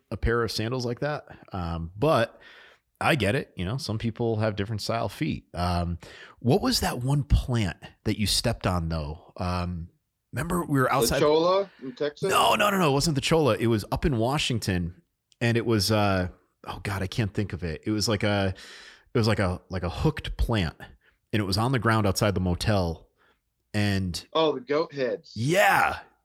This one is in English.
a pair of sandals like that, um, but. I get it. You know, some people have different style feet. Um, what was that one plant that you stepped on though? Um remember we were outside the Chola in Texas? No, no, no, no, it wasn't the Chola. It was up in Washington and it was uh oh god, I can't think of it. It was like a it was like a like a hooked plant and it was on the ground outside the motel and Oh, the goat heads. Yeah.